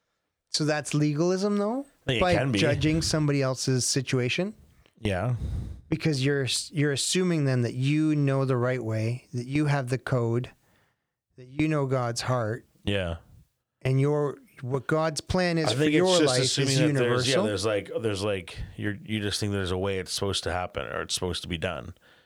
So that's legalism, though, by it can judging be. somebody else's situation. Yeah, because you're you're assuming then that you know the right way, that you have the code, that you know God's heart. Yeah, and your what God's plan is for your life is that universal. There's, yeah, there's like there's like you you just think there's a way it's supposed to happen or it's supposed to be done,